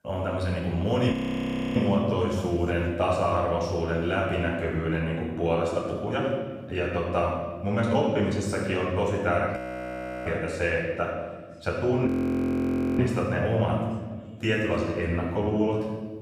on tämmöisen niin monimuotoisuuden, tasa-arvoisuuden, läpinäkyvyyden niin puolesta puhuja. Ja tota, mun mielestä oppimisessakin on tosi tärkeää se, että sä tunnistat ne omat tietynlaiset ennakkoluulot,